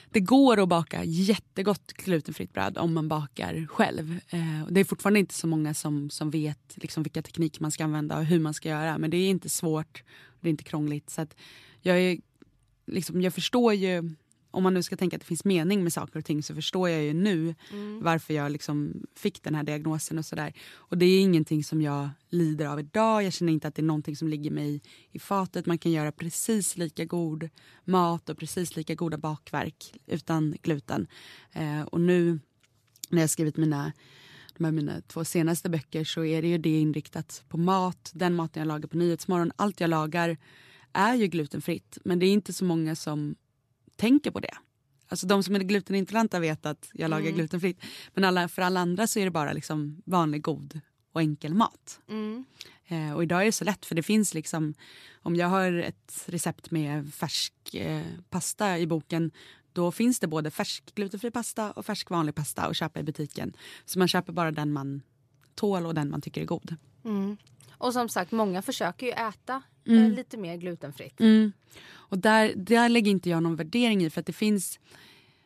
Det går att baka jättegott glutenfritt bröd om man bakar själv. Det är fortfarande inte så många som, som vet liksom vilka tekniker man ska använda och hur man ska göra. Men det är inte svårt, och det är inte krångligt. Så att jag, är, liksom, jag förstår ju... Om man nu ska tänka att det finns mening med saker och ting så förstår jag ju nu mm. varför jag liksom fick den här diagnosen. Och så där. Och det är ingenting som jag lider av idag. Jag känner inte att det är någonting som ligger mig i fatet. Man kan göra precis lika god mat och precis lika goda bakverk utan gluten. Och nu när jag skrivit mina, mina två senaste böcker så är det, ju det inriktat på mat. Den maten jag lagar på Nyhetsmorgon. Allt jag lagar är ju glutenfritt. Men det är inte så många som tänker på det. Alltså de som är glutenintoleranta vet att jag mm. lagar glutenfritt. Men alla, för alla andra så är det bara liksom vanlig god och enkel mat. Mm. Eh, och idag är det så lätt för det finns liksom om jag har ett recept med färsk eh, pasta i boken då finns det både färsk glutenfri pasta och färsk vanlig pasta att köpa i butiken. Så man köper bara den man tål och den man tycker är god. Mm. Och som sagt, många försöker ju äta mm. lite mer glutenfritt. Mm. Och där, där lägger inte jag någon värdering i för att det finns...